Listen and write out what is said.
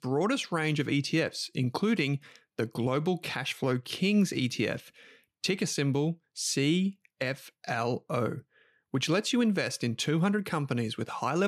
broadest range of ETFs, including the Global Cashflow Kings ETF, ticker symbol, C. FLO, which lets you invest in two hundred companies with high